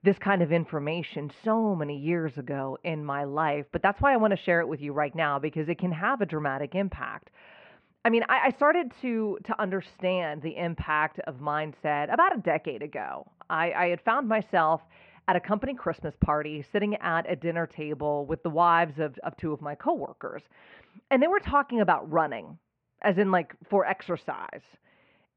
this kind of information so many years ago in my life, but that's why I wanna share it with you right now because it can have a dramatic impact i mean i started to, to understand the impact of mindset about a decade ago I, I had found myself at a company christmas party sitting at a dinner table with the wives of, of two of my coworkers and they were talking about running as in like for exercise